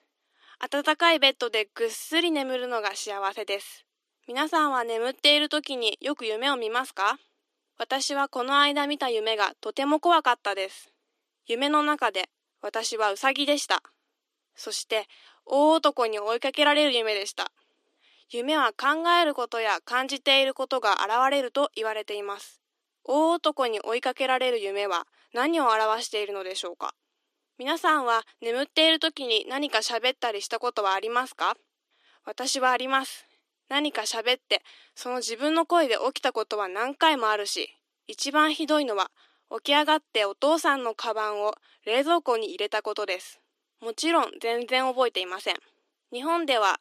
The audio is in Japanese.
。暖かいベッドでぐっすり眠るのが幸せです。皆さんは眠っている時によく夢を見ますか私はこの間見た夢がとても怖かったです。夢の中で私はウサギでした。そして大男に追いかけられる夢でした。夢は考えることや感じていることが現れると言われています。大男に追いかけられる夢は何を表しているのでしょうか皆さんは眠っている時に何か喋ったりしたことはありますか私はあります。何か喋って、その自分の声で起きたことは何回もあるし、一番ひどいのは、起き上がってお父さんのカバンを冷蔵庫に入れたことです。もちろん全然覚えていません。日本では